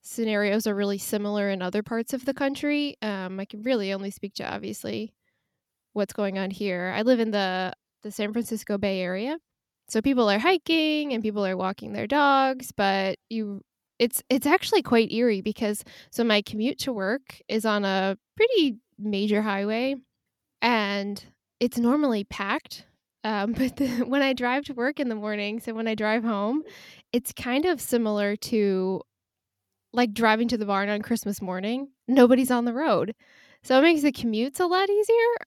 scenarios are really similar in other parts of the country. Um, I can really only speak to obviously what's going on here. I live in the the San Francisco Bay Area so people are hiking and people are walking their dogs but you, it's, it's actually quite eerie because so my commute to work is on a pretty major highway, and it's normally packed. Um, but the, when I drive to work in the morning, so when I drive home, it's kind of similar to like driving to the barn on Christmas morning. Nobody's on the road, so it makes the commutes a lot easier.